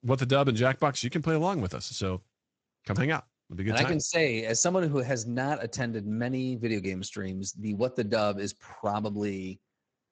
What the Dub and Jackbox, you can play along with us. So come hang out. It'll be a good. And time. I can say, as someone who has not attended many video game streams, the What the Dub is probably.